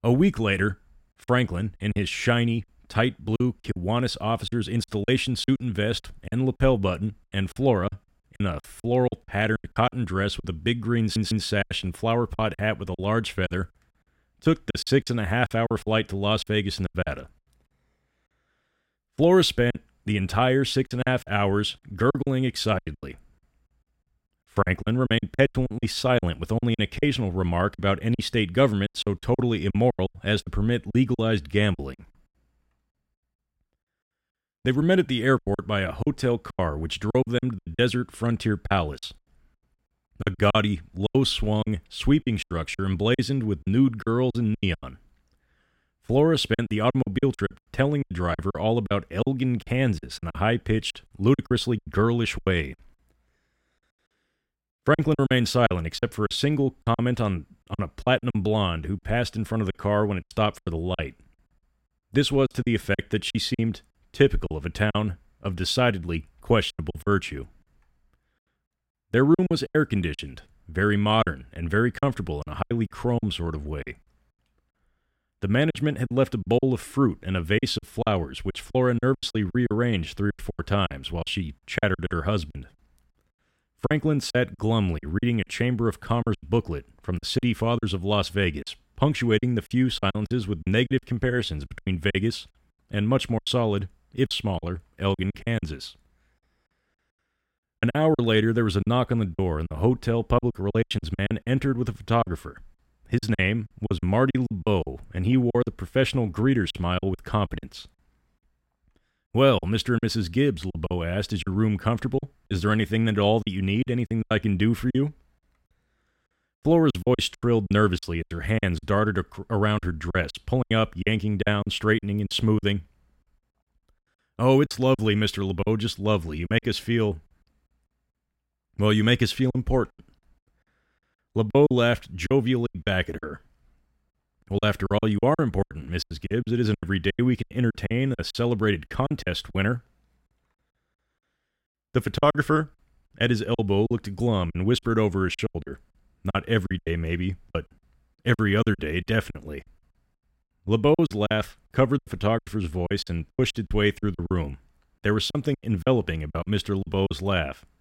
A week later, Franklin, in his shiny, tight blue Kiwanis officer's installation suit and vest and lapel button, and Flora, in a floral patterned cotton dress with a big green sash and flowerpot hat with a large feather, took the six and a half hour flight to Las Vegas, Nevada. Flora spent the entire six and a half hours, gurgling excitedly. Franklin remained petulantly silent with only an occasional remark about any state government so totally immoral as to permit legalized gambling. They were met at the airport by a hotel car which drove them to the Desert Frontier Palace, a gaudy, low swung, sweeping structure emblazoned with nude girls in neon. Flora spent the automobile trip telling the driver all about Elgin, Kansas, in a high pitched, ludicrously girlish way. Franklin remained silent, except for a single comment on, on a platinum blonde who passed in front of the car when it stopped for the light. This was to the effect that she seemed typical of a town of decidedly questionable virtue. Their room was air conditioned, very modern, and very comfortable in a highly chrome sort of way. The management had left a bowl of fruit and a vase of flowers, which Flora nervously rearranged three or four times while she chattered at her husband. Franklin sat glumly reading a Chamber of Commerce booklet from the City Fathers of Las Vegas, punctuating the few silences with negative comparisons between Vegas and much more solid, if smaller, Elgin, Kansas. An hour later there was a knock on the door and the hotel public relations man entered with a photographer. His name was Marty LeBeau, and he wore the professional greeter smile with competence. Well, Mister and Missus Gibbs, LeBeau asked, "Is your room comfortable? Is there anything at all that you need? Anything that I can do for you?" Flora's voice trilled nervously as her hands darted around her dress, pulling up, yanking down, straightening, and smoothing. Oh, it's lovely, Mister LeBeau, just lovely. You make us feel—well, you make us feel important. LeBeau laughed jovially back at her. Well, after all, you are important, Mrs. Gibbs. It isn't every day we can entertain a celebrated contest winner. The photographer at his elbow looked glum and whispered over his shoulder. Not every day, maybe, but every other day definitely. LeBeau's laugh covered the photographer's voice and pushed its way through the room. There was something enveloping about Mr. LeBeau's laugh.